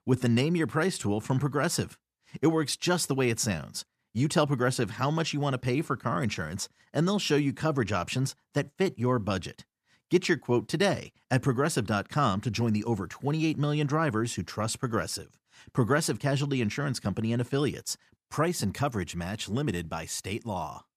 with the Name Your Price tool from Progressive. It works just the way it sounds. You tell Progressive how much you want to pay for car insurance, and they'll show you coverage options that fit your budget. Get your quote today at progressive.com to join the over 28 million drivers who trust Progressive. Progressive Casualty Insurance Company and Affiliates. Price and coverage match limited by state law.